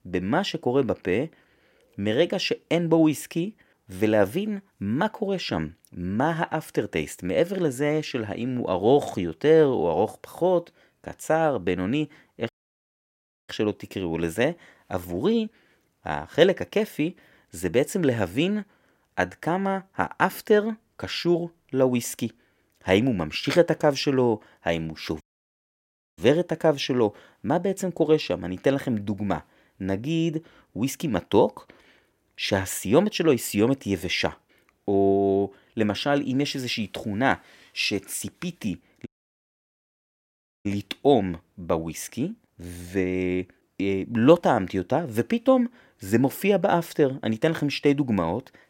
במה שקורה בפה מרגע שאין בו וויסקי ולהבין מה קורה שם, מה האפטר טייסט, מעבר לזה של האם הוא ארוך יותר או ארוך פחות. קצר, בינוני, איך שלא תקראו לזה. עבורי, החלק הכיפי זה בעצם להבין עד כמה האפטר קשור לוויסקי. האם הוא ממשיך את הקו שלו? האם הוא שובר את הקו שלו? מה בעצם קורה שם? אני אתן לכם דוגמה. נגיד, וויסקי מתוק שהסיומת שלו היא סיומת יבשה. או למשל, אם יש איזושהי תכונה שציפיתי לטעום בוויסקי, ו... לא טעמתי אותה, ופתאום זה מופיע באפטר. אני אתן לכם שתי דוגמאות,